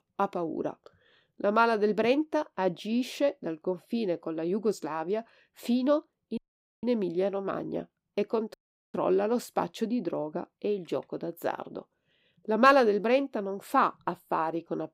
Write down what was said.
ha paura. La mala del Brenta agisce dal confine con la Jugoslavia fino in Emilia Romagna e controlla lo spaccio di droga e il gioco d'azzardo. La mala del Brenta non fa affari con